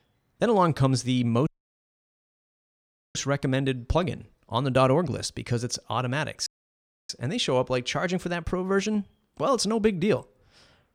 Then along comes the most recommended plugin on the .org list because it's automatics and they show up like charging for that pro version? Well, it's no big deal.